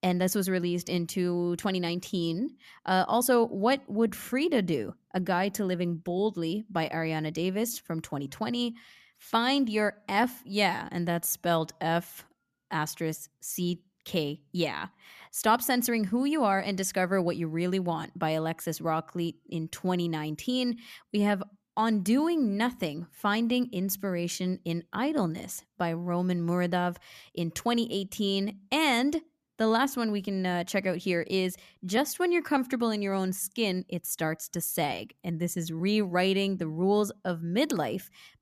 And this was released into 2019. Uh, also, What Would Frida Do? A Guide to Living Boldly by Ariana Davis from 2020. Find your F. Yeah. And that's spelled F Asterisk C K. Yeah. Stop censoring Who You Are and Discover What You Really Want by Alexis Rockleet in 2019. We have On Doing Nothing, Finding Inspiration in Idleness by Roman Muradov in 2018. And the last one we can uh, check out here is just when you're comfortable in your own skin, it starts to sag, and this is rewriting the rules of midlife